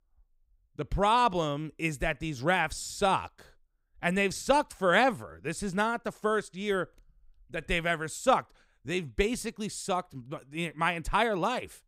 The problem is that these refs suck and they've sucked forever. This is not the first year that they've ever sucked. They've basically sucked my entire life.